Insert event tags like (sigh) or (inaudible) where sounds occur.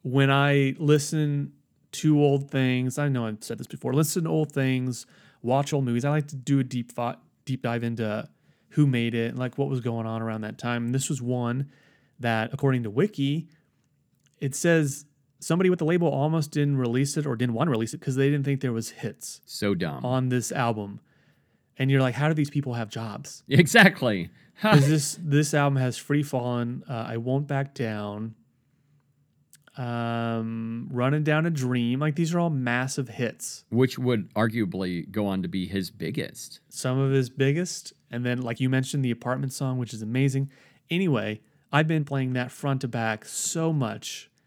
when i listen to old things i know i've said this before listen to old things watch old movies i like to do a deep thought deep dive into who made it and like what was going on around that time and this was one that according to wiki it says somebody with the label almost didn't release it or didn't want to release it because they didn't think there was hits so dumb on this album and you're like how do these people have jobs exactly (laughs) this this album has free Fallen, uh, i won't back down um running down a dream like these are all massive hits which would arguably go on to be his biggest some of his biggest and then like you mentioned the apartment song which is amazing anyway I've been playing that front to back so much,